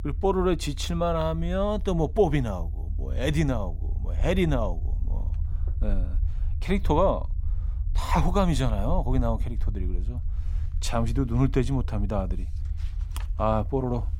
그리고, 뽀로로 지칠만 하면, 또 뭐, 뽀비 나오고, 뭐, 에디 나오고, 뭐, 헤리 나오고, 뭐, 네. 캐릭터가 다 호감이잖아요. 거기 나온 캐릭터들이. 그래서, 잠시도 눈을 떼지 못합니다, 아들이. 아, 뽀로로,